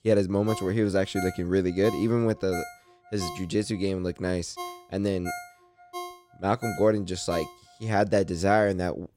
had his moments where he was actually looking really good, even with the his jiu-jitsu game look nice and then malcolm gordon just like he had that desire and that